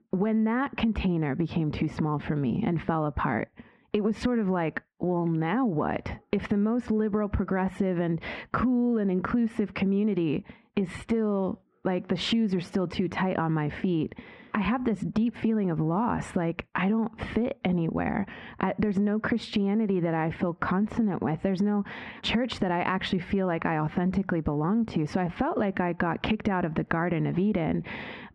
when that container became too small for me and fell apart it was sort of like well now what if the most liberal progressive and cool and inclusive community is still like the shoes are still too tight on my feet I have this deep feeling of loss, like I don't fit anywhere. I, there's no Christianity that I feel consonant with. There's no church that I actually feel like I authentically belong to. So I felt like I got kicked out of the Garden of Eden